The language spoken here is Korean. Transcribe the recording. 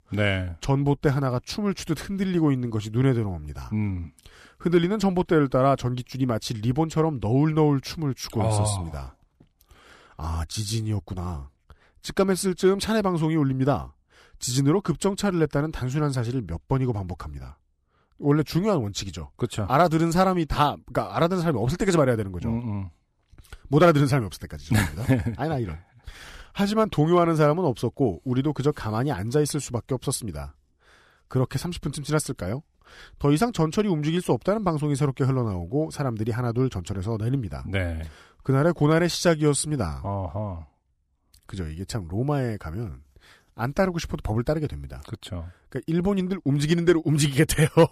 네. 전봇대 하나가 춤을 추듯 흔들리고 있는 것이 눈에 들어옵니다. 음. 흔들리는 전봇대를 따라 전깃줄이 마치 리본처럼 너울너울 춤을 추고 아. 있었습니다. 아, 지진이었구나. 즉감했을 즈음 차례 방송이 울립니다. 지진으로 급정차를 냈다는 단순한 사실을 몇 번이고 반복합니다. 원래 중요한 원칙이죠. 그죠 알아들은 사람이 다, 그니까, 러 알아들은 사람이 없을 때까지 말해야 되는 거죠. 음, 음. 못 알아들은 사람이 없을 때까지. 죄니다 아니, 나 이런. 하지만 동요하는 사람은 없었고, 우리도 그저 가만히 앉아있을 수밖에 없었습니다. 그렇게 30분쯤 지났을까요? 더 이상 전철이 움직일 수 없다는 방송이 새롭게 흘러나오고, 사람들이 하나둘 전철에서 내립니다. 네. 그날의 고난의 시작이었습니다. 어허. 그죠. 이게 참 로마에 가면, 안 따르고 싶어도 법을 따르게 됩니다. 그 그러니까 일본인들 움직이는 대로 움직이게 돼요.